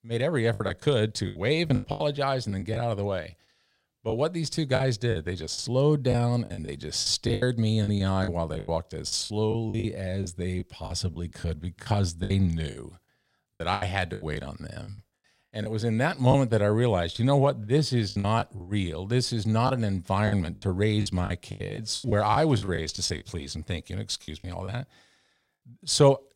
made every effort I could to wave and apologize and then get out of the way. But what these two guys did, they just slowed down and they just stared me in the eye while they walked as slowly as they possibly could because they knew that I had to wait on them. And it was in that moment that I realized, you know what, this is not real. This is not an environment to raise my kids where I was raised to say, please and thank you and excuse me, all that. So